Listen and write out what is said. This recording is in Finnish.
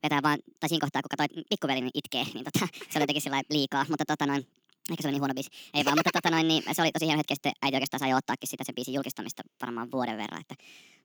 vetää vaan, tai siinä kohtaa kun toi pikkuveli itkee, niin tota, se oli jotenkin sillä liikaa. Mutta tota noin, ehkä se oli niin huono biisi, ei vaan, mutta tota noin, niin se oli tosi hieno hetki. sitten äiti oikeastaan sai jo ottaakin sitä sen biisin julkistamista varmaan vuoden verran, että...